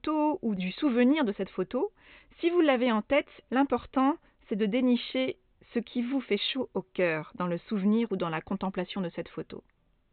ou du souvenir de cette photo, si vous l'avez en tête, l'important, c'est de dénicher ce qui vous fait chaud au cœur dans le souvenir ou dans la contemplation de cette photo.